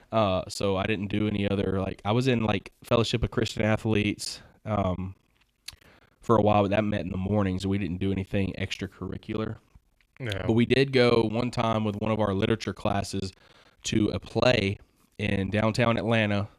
uh, so i didn't do any other like i was in like fellowship of christian athletes um, for a while, but that met in the mornings. So we didn't do anything extracurricular, no. but we did go one time with one of our literature classes to a play in downtown Atlanta,